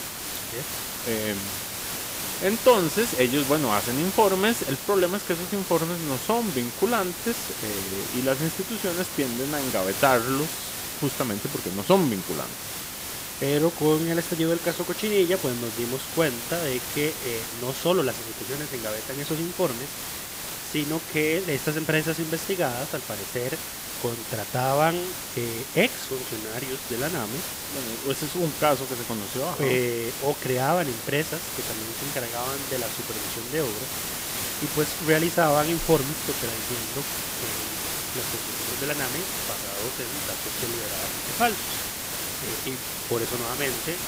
entonces, ellos, bueno, hacen informes. El problema es que esos informes no son vinculantes eh, y las instituciones tienden a engavetarlos justamente porque no son vinculantes. Pero con el estallido del caso Cochinilla, pues nos dimos cuenta de que eh, no solo las instituciones engavetan esos informes, sino que estas empresas investigadas al parecer contrataban eh, exfuncionarios de la NAME. Bueno, ese es un caso que se conoció. Eh, o creaban empresas que también se encargaban de la supervisión de obras y pues realizaban informes contradiciendo eh, los, las conclusiones de la NAME basados en datos deliberadamente falsos. Eh, y por eso nuevamente